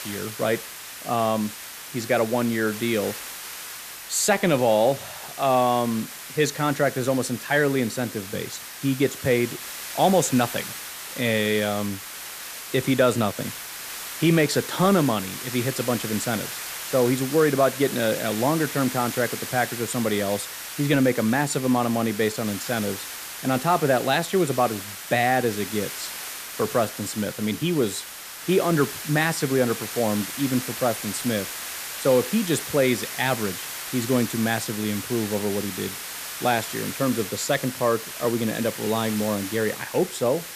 year, right? Um, he's got a one year deal. Second of all, um, his contract is almost entirely incentive based. He gets paid almost nothing a, um, if he does nothing. He makes a ton of money if he hits a bunch of incentives, so he's worried about getting a, a longer-term contract with the Packers or somebody else. He's going to make a massive amount of money based on incentives, and on top of that, last year was about as bad as it gets for Preston Smith. I mean, he was he under massively underperformed even for Preston Smith. So if he just plays average, he's going to massively improve over what he did last year in terms of the second part. Are we going to end up relying more on Gary? I hope so.